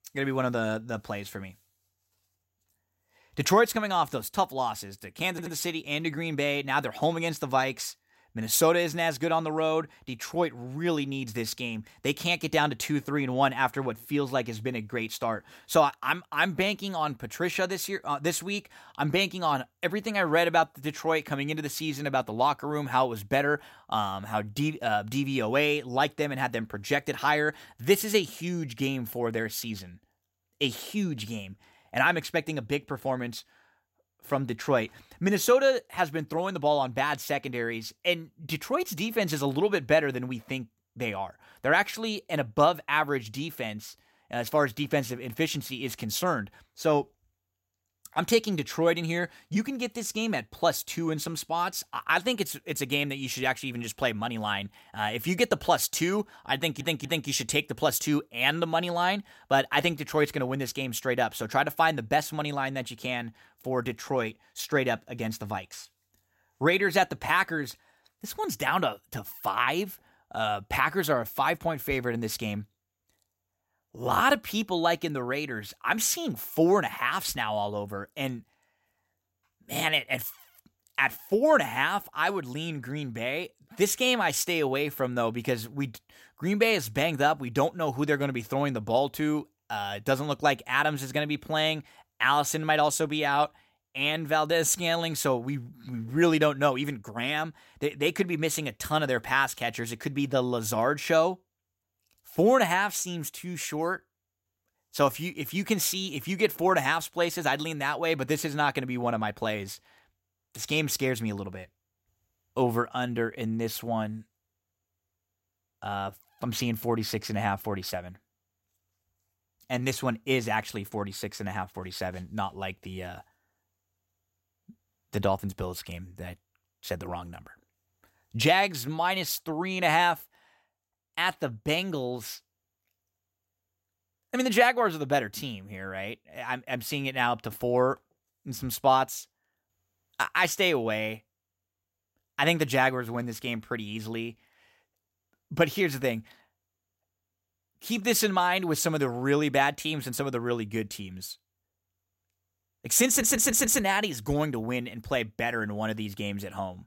going to be one of the, the plays for me. Detroit's coming off those tough losses to Kansas City and to Green Bay. Now they're home against the Vikes. Minnesota isn't as good on the road. Detroit really needs this game. They can't get down to two, three, and one after what feels like has been a great start. So I'm I'm banking on Patricia this year, uh, this week. I'm banking on everything I read about the Detroit coming into the season about the locker room, how it was better, um, how D, uh, DVOA liked them and had them projected higher. This is a huge game for their season, a huge game, and I'm expecting a big performance. From Detroit. Minnesota has been throwing the ball on bad secondaries, and Detroit's defense is a little bit better than we think they are. They're actually an above average defense as far as defensive efficiency is concerned. So I'm taking Detroit in here. You can get this game at plus two in some spots. I think it's it's a game that you should actually even just play money line. Uh, if you get the plus two, I think you should take the plus two and the money line. But I think Detroit's going to win this game straight up. So try to find the best money line that you can for Detroit straight up against the Vikes. Raiders at the Packers. This one's down to to five. Uh, Packers are a five point favorite in this game. A lot of people liking the Raiders. I'm seeing four and a halfs now all over and. Man, at, at four and a half, I would lean Green Bay. This game I stay away from, though, because we Green Bay is banged up. We don't know who they're going to be throwing the ball to. Uh, it doesn't look like Adams is going to be playing. Allison might also be out and Valdez scaling, So we, we really don't know. Even Graham, they, they could be missing a ton of their pass catchers. It could be the Lazard show. Four and a half seems too short. So if you if you can see, if you get four and a half places, I'd lean that way, but this is not going to be one of my plays. This game scares me a little bit. Over under in this one. Uh, I'm seeing 46 and a half 47. And this one is actually 46 and a half 47, not like the uh, the Dolphins Bills game that said the wrong number. Jags minus three and a half at the Bengals. I mean the Jaguars are the better team here, right? I'm I'm seeing it now up to four in some spots. I, I stay away. I think the Jaguars win this game pretty easily. But here's the thing: keep this in mind with some of the really bad teams and some of the really good teams. Like Cincinnati is going to win and play better in one of these games at home,